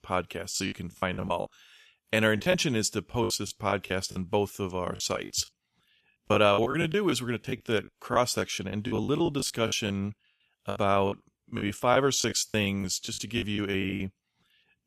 podcast so you can find them all. And our intention is to post this podcast on both of our sites. But uh, what we're going to do is we're going to take the cross-section and do a little discussion about maybe five or six things just to give you a